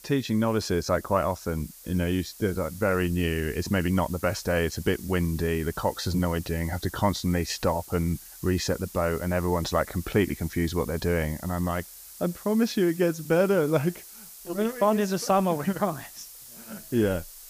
teaching novices like quite often. You know, you they're like very new. It's maybe not the best day. It's a bit windy. The cox is no doing Have to constantly stop and reset the boat, and everyone's like completely confused what they're doing. And I'm like, I promise you, it gets better. Like really fun is a summer. We promise. Yeah, yeah. Uh,